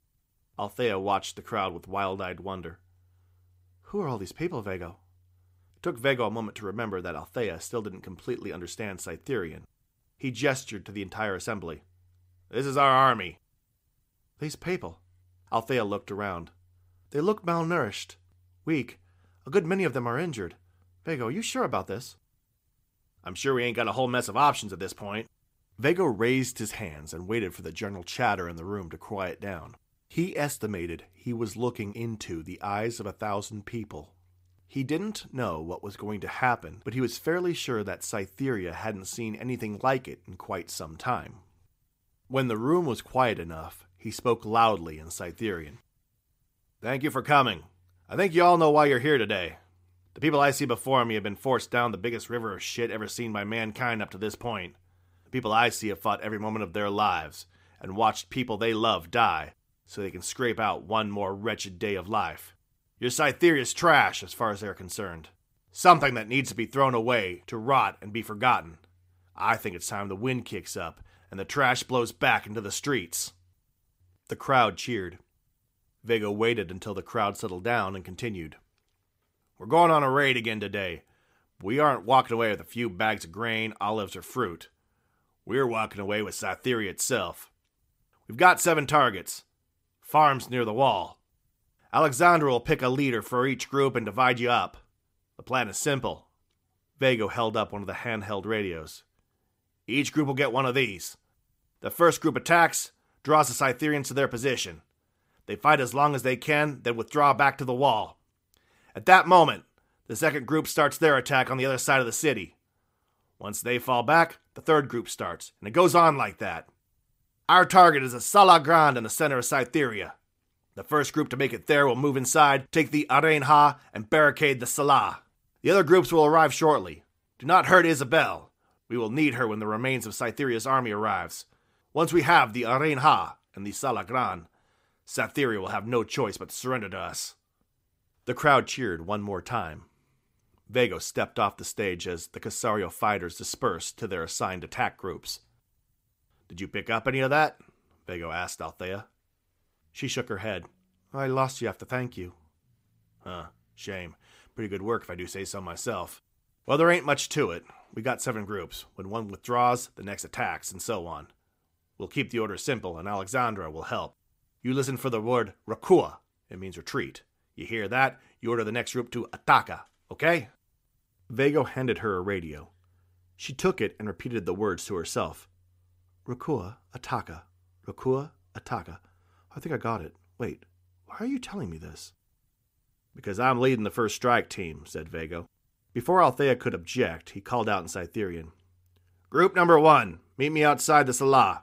Althea watched the crowd with wild eyed wonder. Who are all these people, Vago? It took Vago a moment to remember that Althea still didn't completely understand Scytherian. He gestured to the entire assembly. This is our army. These people? Althea looked around. They look malnourished, weak. A good many of them are injured. Vago, are you sure about this? I'm sure we ain't got a whole mess of options at this point. Vago raised his hands and waited for the general chatter in the room to quiet down. He estimated he was looking into the eyes of a thousand people. He didn't know what was going to happen, but he was fairly sure that Scytheria hadn't seen anything like it in quite some time. When the room was quiet enough, he spoke loudly in Cytherian. Thank you for coming. I think you all know why you're here today. The people I see before me have been forced down the biggest river of shit ever seen by mankind up to this point. The people I see have fought every moment of their lives and watched people they love die so they can scrape out one more wretched day of life. Your Cytheria is trash as far as they're concerned. Something that needs to be thrown away to rot and be forgotten. I think it's time the wind kicks up and the trash blows back into the streets. The crowd cheered. Vago waited until the crowd settled down and continued. We're going on a raid again today. We aren't walking away with a few bags of grain, olives, or fruit. We're walking away with Scytheria itself. We've got seven targets. Farms near the wall. Alexandra will pick a leader for each group and divide you up. The plan is simple. Vago held up one of the handheld radios. Each group will get one of these. The first group attacks draws the Cytherians to their position they fight as long as they can then withdraw back to the wall at that moment the second group starts their attack on the other side of the city once they fall back the third group starts and it goes on like that our target is the sala grand in the center of Cytheria the first group to make it there will move inside take the arenha and barricade the sala the other groups will arrive shortly do not hurt isabel we will need her when the remains of cytheria's army arrives once we have the Arenha and the Salagran, Satheria will have no choice but to surrender to us. The crowd cheered one more time. Vago stepped off the stage as the Casario fighters dispersed to their assigned attack groups. Did you pick up any of that? Vago asked Althea. She shook her head. I lost you after thank you. Huh, shame. Pretty good work if I do say so myself. Well, there ain't much to it. We got seven groups. When one withdraws, the next attacks, and so on. We'll keep the order simple, and Alexandra will help. You listen for the word Rakua. It means retreat. You hear that, you order the next group to Ataka, okay? Vago handed her a radio. She took it and repeated the words to herself Rakua, Ataka. Rakua, Ataka. I think I got it. Wait, why are you telling me this? Because I'm leading the first strike team, said Vago. Before Althea could object, he called out in Scytherian Group number one, meet me outside the Salah.